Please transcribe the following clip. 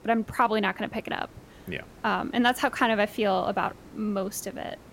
but I'm probably not going to pick it up. Yeah, um, and that's how kind of I feel about most of it.